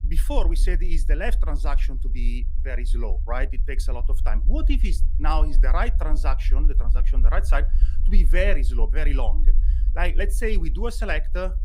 before we said is the left transaction to be very slow, right? It takes a lot of time. What if is now is the right transaction, the transaction on the right side, to be very slow, very long? Like let's say we do a select